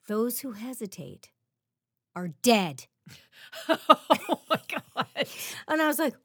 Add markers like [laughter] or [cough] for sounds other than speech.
those who hesitate are dead [laughs] oh my god. And I was like,